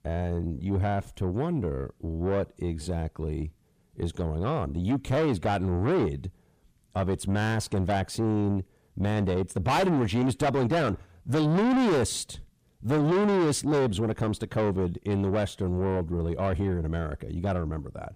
And you have to wonder what exactly is going on. The UK has gotten rid of its mask and vaccine. Mandates. The Biden regime is doubling down. The looniest, the looniest libs when it comes to COVID in the Western world really are here in America. You got to remember that.